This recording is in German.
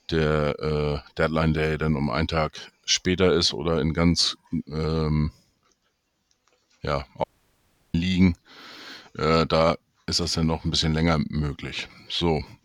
der äh, Deadline Day dann um einen Tag später ist oder in ganz ähm, ja, außergewöhnlichen liegen, äh, da ist das ja noch ein bisschen länger möglich. So.